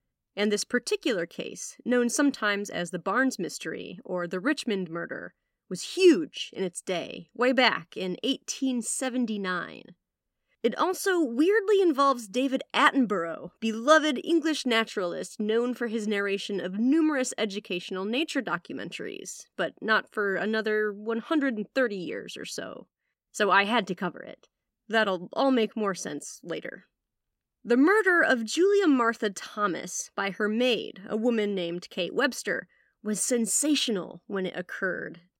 And this particular case, known sometimes as the Barnes Mystery or the Richmond Murder, was huge in its day, way back in 1879. It also weirdly involves David Attenborough, beloved English naturalist known for his narration of numerous educational nature documentaries, but not for another 130 years or so. So I had to cover it. That'll all make more sense later. The murder of Julia Martha Thomas by her maid, a woman named Kate Webster, was sensational when it occurred,